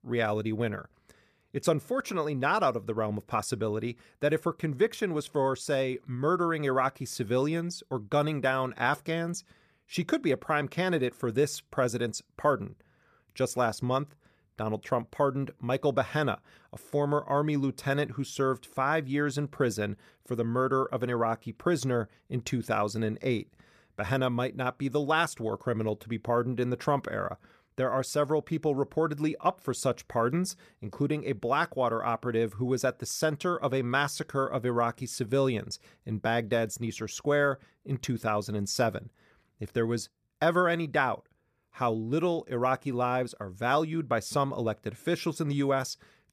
Reality Winner. It's unfortunately not out of the realm of possibility that if her conviction was for, say, murdering Iraqi civilians or gunning down Afghans, she could be a prime candidate for this president's pardon. Just last month, Donald Trump pardoned Michael Behenna, a former Army lieutenant who served five years in prison for the murder of an Iraqi prisoner in 2008. Behenna might not be the last war criminal to be pardoned in the Trump era. There are several people reportedly up for such pardons, including a Blackwater operative who was at the center of a massacre of Iraqi civilians in Baghdad's Nisr Square in 2007. If there was ever any doubt, how little iraqi lives are valued by some elected officials in the US